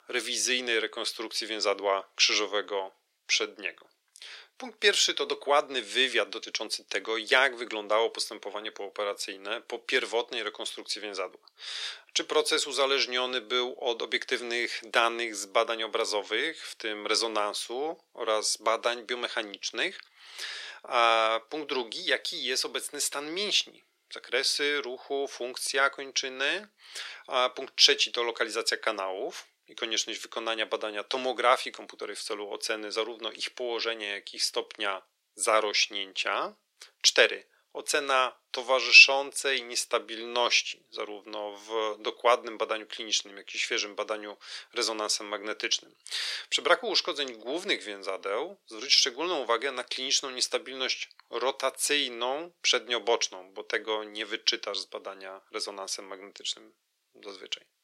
rewizyjnej rekonstrukcji więzadła krzyżowego przedniego. Punkt pierwszy to dokładny wywiad dotyczący tego, jak wyglądało postępowanie pooperacyjne po pierwotnej rekonstrukcji więzadła. Czy proces uzależniony był od obiektywnych danych z badań obrazowych, w tym rezonansu oraz badań biomechanicznych? A punkt drugi, jaki jest obecny stan mięśni, zakresy ruchu, funkcja kończyny? A punkt trzeci to lokalizacja kanałów. I konieczność wykonania badania tomografii komputery w celu oceny zarówno ich położenia, jak i stopnia zarośnięcia. 4. Ocena towarzyszącej niestabilności, zarówno w dokładnym badaniu klinicznym, jak i świeżym badaniu rezonansem magnetycznym. Przy braku uszkodzeń głównych więzadeł, zwróć szczególną uwagę na kliniczną niestabilność rotacyjną, przednioboczną, bo tego nie wyczytasz z badania rezonansem magnetycznym zazwyczaj.